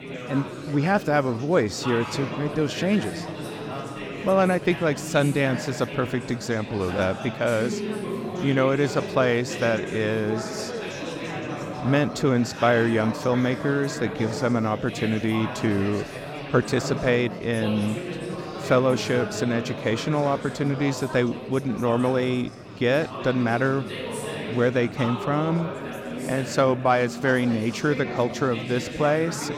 And we have to have a voice here to make those changes. Well, and I think like Sundance is a perfect example of that because you know, it is a place that is meant to inspire young filmmakers, that gives them an opportunity to participate in fellowships and educational opportunities that they wouldn't normally get, doesn't matter where they came from. And so, by its very nature, the culture of this place